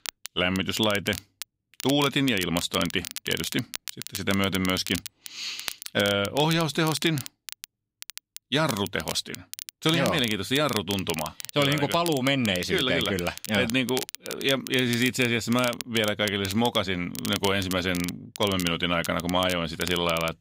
lämmityslaite, tuuletin ja ilmastointi tietysti. Sitten sitä myöten myöskin. Öö, ohjaustehostin, jarrutehostin. Se oli joo. ihan mielenkiintoista, jarrutuntuma. Se ja oli niin kuin kyllä. Ja siis itse asiassa mä vielä kaikille se mokasin niin ensimmäisen kolmen minuutin aikana, kun mä ajoin sitä sillä lailla,